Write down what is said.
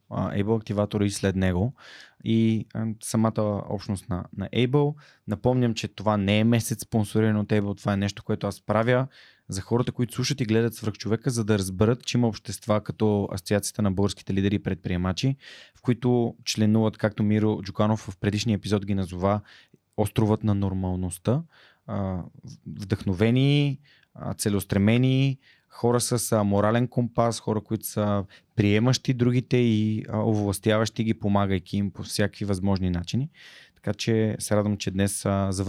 Able Activator и след него. И самата общност на, на Able. Напомням, че това не е месец спонсориран от Able. Това е нещо, което аз правя за хората, които слушат и гледат свръхчовека, за да разберат, че има общества като асоциацията на българските лидери и предприемачи, в които членуват, както Миро Джуканов в предишния епизод ги назова, Островът на нормалността, вдъхновени, целеостремени, хора с морален компас, хора, които са приемащи другите и овластяващи ги, помагайки им по всякакви възможни начини. Така че се радвам, че днес